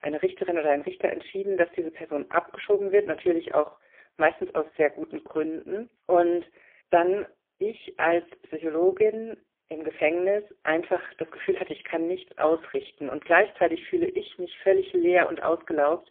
eine Richterin oder ein Richter entschieden, dass diese Person abgeschoben wird, natürlich auch meistens aus sehr guten Gründen. Und dann ich als Psychologin im Gefängnis einfach das Gefühl hatte, ich kann nichts ausrichten und gleichzeitig fühle ich mich völlig leer und ausgelaugt,